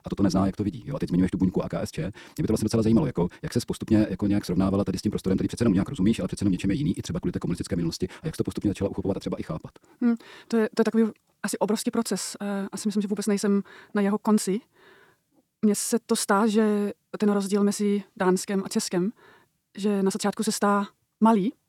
a toto nezná, jak to vidí. Jo? A teď zmiňuješ tu buňku a KSČ. Mě by to vlastně docela zajímalo, jako, jak se postupně jako nějak srovnávala tady s tím prostorem, který přece jenom nějak rozumíš, ale přece jenom něčem je jiný, i třeba kvůli té komunistické minulosti a jak se to postupně začala uchopovat a třeba i chápat. Hmm. To, je, to je takový asi obrovský proces. Asi myslím, že vůbec nejsem na jeho konci. Mně se to stá, že ten rozdíl mezi dánskem a českem, že na začátku se stá malý,